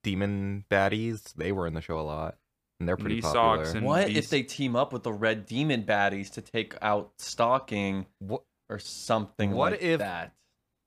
Demon Baddies? They were in the show a lot, and they're pretty Bee popular. Socks and what bees- if they team up with the Red Demon Baddies to take out stocking what- or something? What like if that